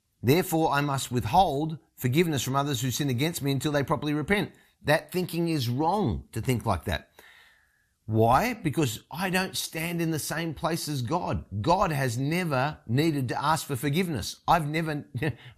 therefore, i must withhold forgiveness from others who sin against me until they properly repent. that thinking is wrong. to think like that. why? because i don't stand in the same place as god. god has never needed to ask for forgiveness. i've never,